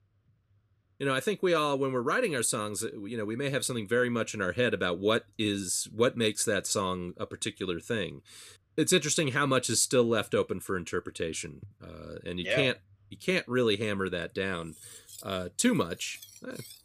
you know, I think we all, when we're writing our songs, you know, we may have something very much in our head about what is what makes that song a particular thing. It's interesting how much is still left open for interpretation uh, and you yeah. can't you can't really hammer that down uh, too much eh,